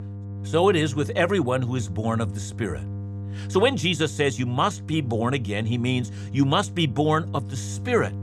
So it is with everyone who is born of the Spirit. So when Jesus says you must be born again, he means you must be born of the Spirit,